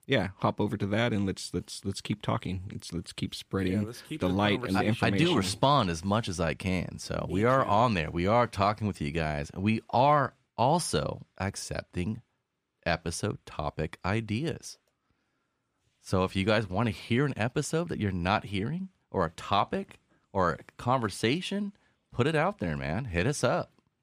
yeah, hop over to that and let's, let's, let's keep talking. Let's, let's keep spreading yeah, let's keep the, the light numbers. and the I, information. I do respond as much as I can. So, you we do. are on there. We are talking with you guys. And we are also accepting episode topic ideas so if you guys want to hear an episode that you're not hearing or a topic or a conversation put it out there man hit us up